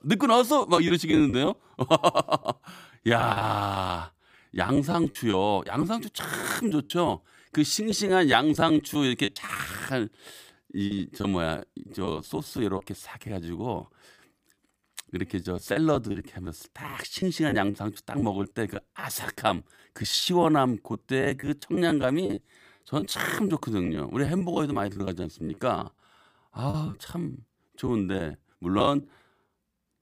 늦고 나왔어 막 이러시겠는데요? 야 양상추요 양상추 참 좋죠 그 싱싱한 양상추 이렇게 잠이저 뭐야 저 소스 이렇게 싹 해가지고 이렇게 저 샐러드 이렇게 하면서 딱 싱싱한 양상추 딱 먹을 때그 아삭함 그 시원함 그때그 그 청량감이 전참 좋거든요 우리 햄버거에도 많이 들어가지 않습니까? 아참 좋은데, 물론,